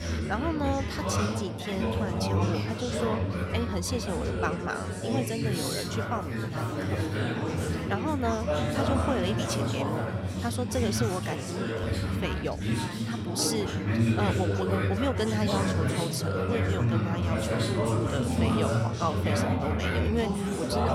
。然后呢，他前几天突然敲我，他就说：“哎、欸，很谢谢我的帮忙，因为真的有人去报名了他的课。”然后呢，他就会了一笔钱给我，他说：“这个是我感激你的费用。”他不是，呃，我我我我没有跟他要求抽成，我也没有跟他要求露出的费用、广告费什么都没有，因为我真